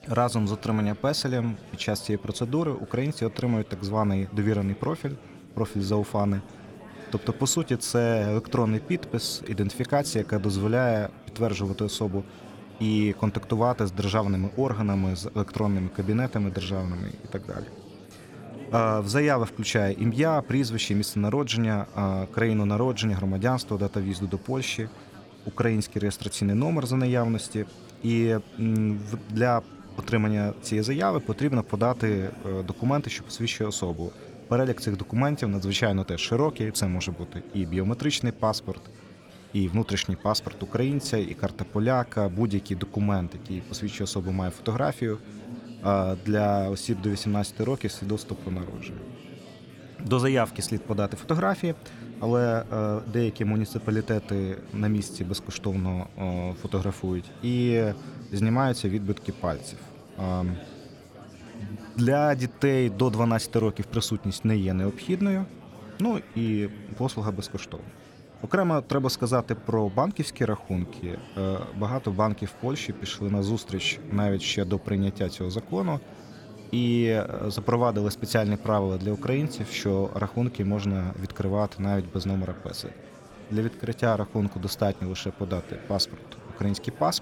разом з отриманням Песелем під час цієї процедури українці отримують так званий довірений профіль, профіль Зауфани. Тобто, по суті, це електронний підпис, ідентифікація, яка дозволяє підтверджувати особу і контактувати з державними органами, з електронними кабінетами державними і так далі. В заяви включає ім'я, прізвище, місце народження, країну народження, громадянство, дата в'їзду до Польщі, український реєстраційний номер за наявності. І для отримання цієї заяви потрібно подати документи, що посвідчує особу. Перелік цих документів надзвичайно теж широкий. Це може бути і біометричний паспорт, і внутрішній паспорт українця, і карта поляка, будь-які документ, який посвідчує особу, має фотографію. Для осіб до 18 років свідоцтво про народження. До заявки слід подати фотографії, але деякі муніципалітети на місці безкоштовно фотографують і знімаються відбитки пальців. Для дітей до 12 років присутність не є необхідною. Ну і послуга безкоштовна. Окремо, треба сказати про банківські рахунки. Багато банків Польщі пішли назустріч навіть ще до прийняття цього закону, і запровадили спеціальні правила для українців, що рахунки можна відкривати навіть без номера песи. Для відкриття рахунку достатньо лише подати паспорт, український